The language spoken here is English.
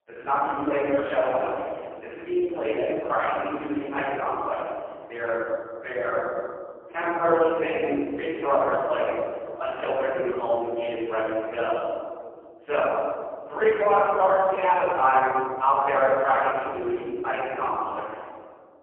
This is not being played in Coachella Valley. This is being played at Kraken Community Ice Complex. They are. They are Temporarily staying at Big Brother's place until their new home is ready to go. So three o'clock starts Seattle time out there at Kraken Community Ice Complex.